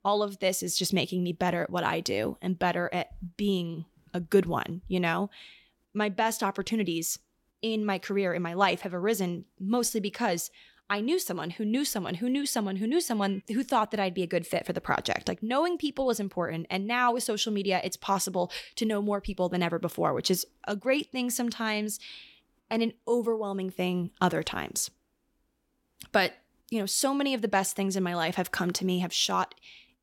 all of this is just making me better at what I do and better at being a good one. You know, my best opportunities in my career, in my life, have arisen mostly because I knew someone who knew someone who knew someone who knew someone who thought that I'd be a good fit for the project. Like knowing people was important. And now with social media, it's possible to know more people than ever before, which is a great thing sometimes and an overwhelming thing other times. But, you know, so many of the best things in my life have come to me, have shot.